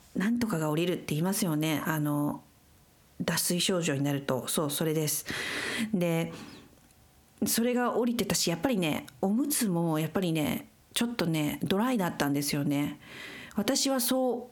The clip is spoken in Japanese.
なんとかが降りるって言いますよねあの脱水症状になるとそうそれですでそれが降りてたしやっぱりねおむつもやっぱりねちょっとねドライだったんですよね私はそう